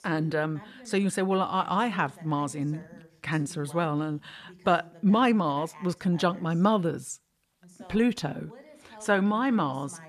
and um so you say well i i have mars in cancer as well and but my mars was conjunct my mother's pluto so my mars